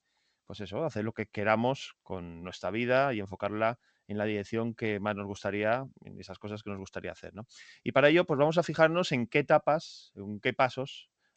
pues eso, hacer lo que queramos con nuestra vida y enfocarla en la dirección que más nos gustaría, en esas cosas que nos gustaría hacer. ¿no? Y para ello, pues vamos a fijarnos en qué etapas, en qué pasos